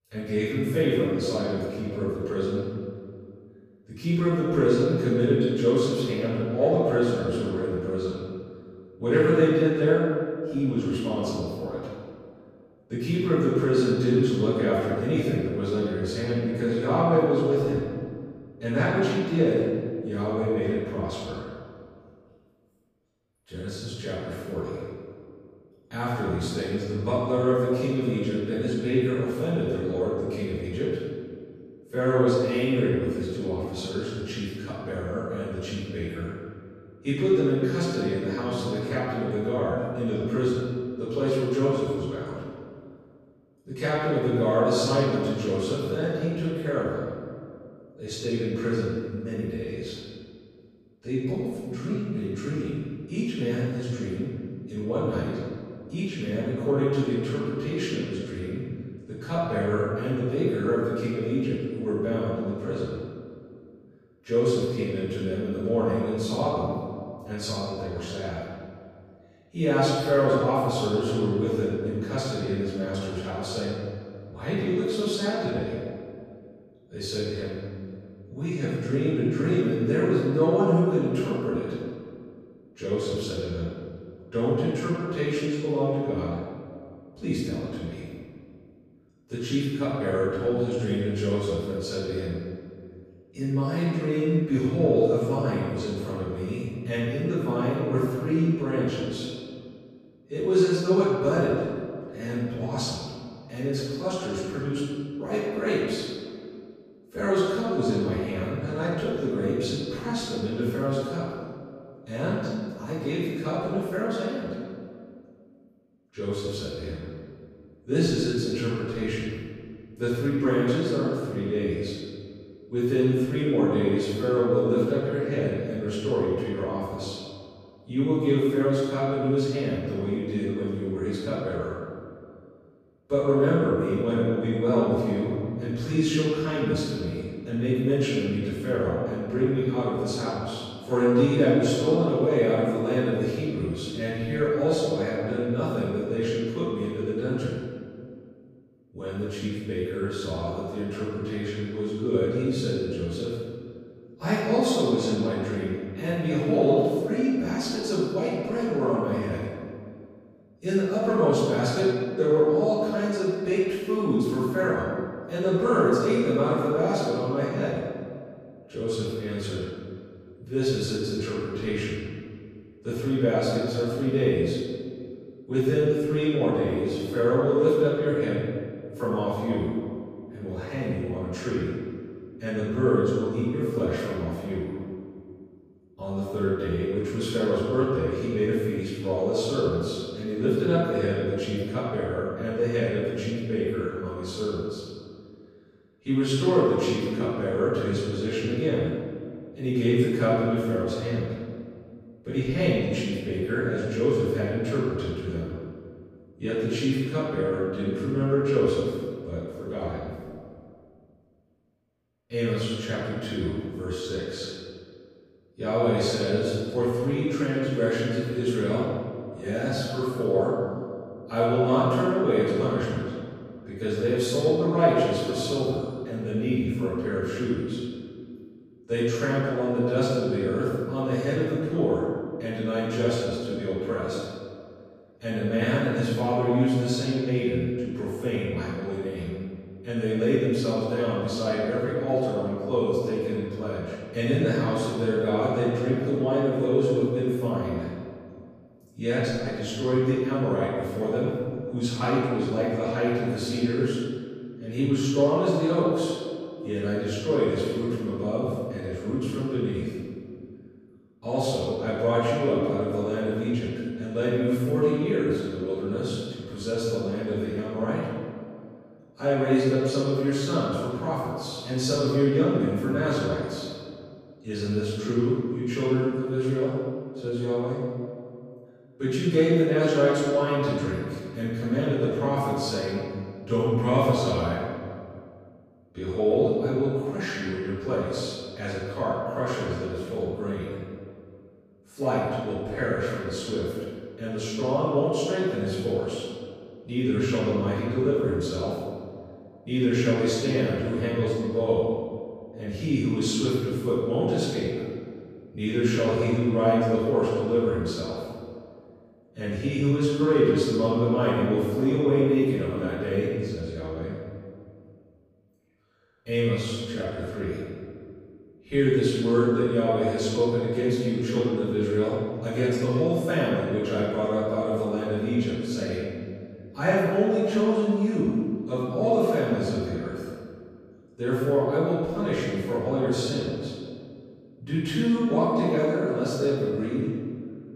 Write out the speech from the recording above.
and gave him favor in the sight of the keeper of the prison. The keeper of the prison committed to Joseph's hand all the prisoners who were in the prison. Whatever they did there, he was responsible for it. The keeper of the prison didn't look after anything that was under his hand because Yahweh was with him. And that which he did, Yahweh made it prosper. Genesis chapter 40 after these things, the butler of the king of Egypt and his baker offended their lord, the king of Egypt. Pharaoh was angry with his two officers, the chief cupbearer and the chief baker. He put them in custody in the house of the captain of the guard, into the prison, the place where Joseph was bound. The captain of the guard assigned them to Joseph, and he took care of them. They stayed in prison many days. They both dreamed a dream, each man his dream, in one night. Each man according to the interpretation of his dream, the cupbearer and the baker of the king of Egypt, who were bound in the prison. Joseph came in to them in the morning and saw them, and saw that they were sad. He asked Pharaoh's officers who were with him in custody in his master's house, saying, Why do you look so sad today? They said to him, We have dreamed a dream and there is no one who can interpret it. Joseph said to them. Don't interpretations belong to God? Please tell it to me. The chief cup bearer told his dream to Joseph and said to him, "In my dream, behold, a vine was in front of me, and in the vine were three branches. It was as though it budded, and blossomed, and its clusters produced ripe grapes. Pharaoh's cup was in my hand, and I took the grapes and pressed them into Pharaoh's cup, and." I gave the cup into Pharaoh's hand. Joseph said to him, This is its interpretation The three branches are three days. Within three more days, Pharaoh will lift up your head and restore you to your office. You will give Pharaoh's cup into his hand, the way you did when you were his cupbearer. But remember me when it will be well with you, and please show kindness to me, and make mention of me to Pharaoh, and bring me out of this house. For indeed I was stolen away out of the land of the Hebrews, and here also I have done nothing that they should put me into the dungeon. When the chief baker saw that the interpretation was good, he said to Joseph, I also was in my dream, and behold, three baskets of white bread were on my head. In the uppermost basket there were all kinds of baked foods for Pharaoh, and the birds ate them out of the basket on my head. Joseph answered, this is its interpretation. The three baskets are three days. Within three more days Pharaoh will lift up your head from off you, and will hang you on a tree, and the birds will eat your flesh from off you. On the third day, which was Pharaoh's birthday, he made a feast for all his servants, and he lifted up the head of the chief cupbearer and the head of the chief baker among his servants. He restored the chief cupbearer to his position again and he gave the cup into pharaoh's hand but he hanged the chief baker as joseph had interpreted to them yet the chief cupbearer didn't remember joseph but forgot him amos chapter 2 verse 6 yahweh says for three transgressions of israel yes for four i will not turn away its punishment because they have sold the righteous for silver and the needy for a pair of shoes they trample on the dust of the earth on the head of the poor and deny justice to the oppressed. And a man and his father use the same maiden to profane my holy name, and they lay themselves down beside every altar on clothes taken in pledge, and in the house of their god they drink the wine of those who have been fined. Yet I destroyed the Amorite before them, whose height was like the height of the cedars, and he was strong as the oaks. Yet I destroyed his fruit from above, and his roots from beneath. Also I brought you up out of the land of Egypt, and led you forty years in the wilderness, to possess the land of the Amorite. I raised up some of your sons for prophets, and some of your young men for Nazarites. Isn't this true, you children of Israel? says Yahweh. But you gave the Nazarites wine to drink, and commanded the prophets, saying, Don't prophesy. Behold, I will crush you in your place, as a cart crushes that is full of grain. Flight will perish from the swift, and the strong won't strengthen his force, neither shall the mighty deliver himself, neither shall he stand who handles the bow, and he who is swift of foot won't escape, neither shall he who rides the horse deliver himself. And he who is courageous among the mighty will flee away naked on that day, says Yahweh. Amos chapter 3 Hear this word that Yahweh has spoken against you, children of Israel, against the whole family which I brought up out of the land of Egypt, saying, I have only chosen you of all the families of the earth. Therefore I will punish you for all your sins. Do two walk together unless they have agreed?